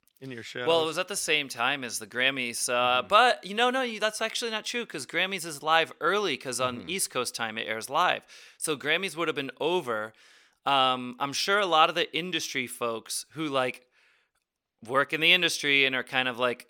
in your show well it was at the same time as the grammys uh, mm. but you know no you, that's actually not true because grammys is live early because mm-hmm. on east coast time it airs live so grammys would have been over um, i'm sure a lot of the industry folks who like Work in the industry and are kind of like